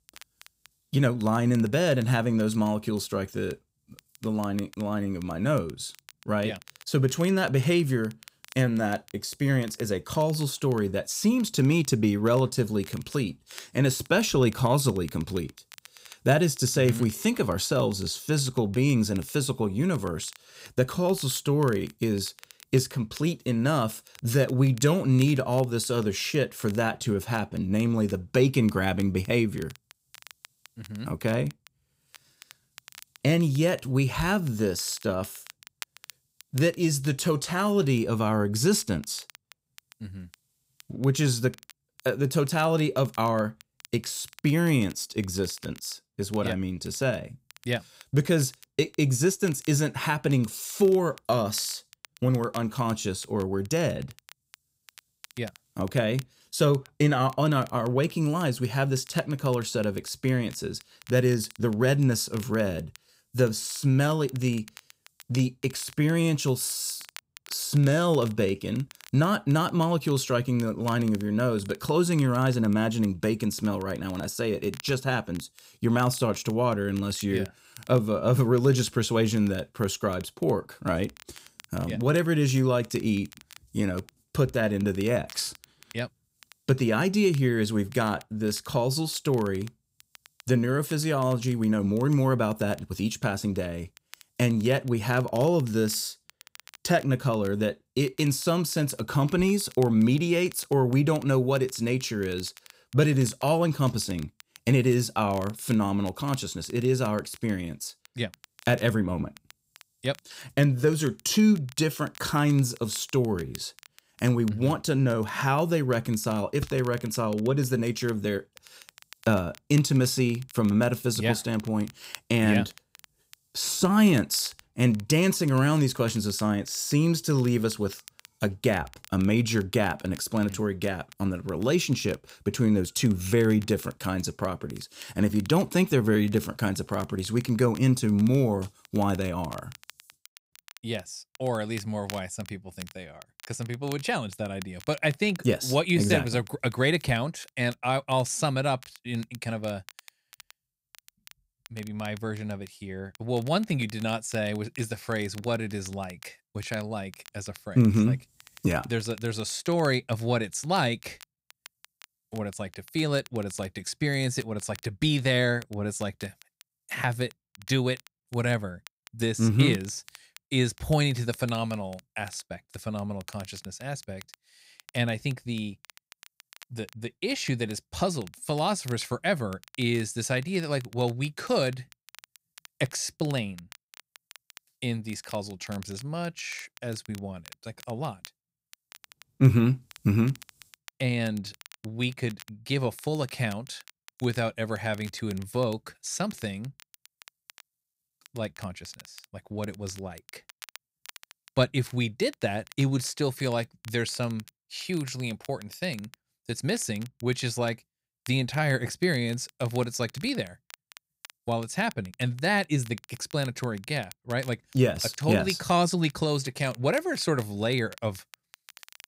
you know, lying in the bed and having those molecules strike the the lining lining of my nose, right? Yeah. So, between that behavior and that experience is a causal story that seems to me to be relatively complete, and especially causally complete. That is to say, mm-hmm. if we think of ourselves as physical beings in a physical universe, the causal story is, is complete enough that we don't need all this other shit for that to have happened, namely the bacon grabbing behavior. Mm-hmm. Okay? And yet we have this stuff. That is the totality of our existence, mm-hmm. which is the uh, the totality of our experienced existence, is what yeah. I mean to say. Yeah. Because I- existence isn't happening for us when we're unconscious or we're dead. Yeah. Okay. So in our on our, our waking lives, we have this technicolor set of experiences that is the redness of red, the smell the the experiential s- smell of bacon—not—not not molecules striking the lining of your nose, but closing your eyes and imagining bacon smell right now when I say it—it it just happens. Your mouth starts to water unless you're yeah. of a, of a religious persuasion that prescribes pork, right? Um, yeah. Whatever it is you like to eat, you know, put that into the X. Yep. But the idea here is we've got this causal story, the neurophysiology. We know more and more about that with each passing day. And yet we have all of this technicolor that it, in some sense, accompanies or mediates, or we don't know what its nature is. But it is all encompassing, and it is our phenomenal consciousness. It is our experience. Yeah. At every moment. Yep. And those are two different kinds of stories, and we mm-hmm. want to know how they reconcile. If they reconcile, what is the nature of their uh, intimacy from a metaphysical yeah. standpoint? And yeah. Science and dancing around these questions of science seems to leave us with a gap, a major gap, an explanatory gap on the relationship between those two very different kinds of properties. And if you don't think they're very different kinds of properties, we can go into more why they are. Yes. Or at least more of why some people think they are, because some people would challenge that idea. But I think yes, what you exactly. said was a, a great account. And I, I'll sum it up in, in kind of a maybe my version of it here. Well, one thing you did not say was is the phrase what it is like, which I like as a phrase. Mm-hmm. Like, yeah. There's a there's a story of what it's like, what it's like to feel it, what it's like to experience it, what it's like to be there, what it's like to have it, do it, whatever. This mm-hmm. is is pointing to the phenomenal aspect, the phenomenal consciousness aspect, and I think the the, the issue that has puzzled philosophers forever is this idea that, like, well, we could explain in these causal terms as much as we wanted, like a lot. Mm-hmm. Mm-hmm. And we could give a full account without ever having to invoke something like consciousness, like what it was like. But if we did that, it would still feel like there's some hugely important thing. That's missing, which is like the entire experience of what it's like to be there while it's happening, and that is the explanatory gap, right? Like, yes, a totally yes. causally closed account, whatever sort of layer of f-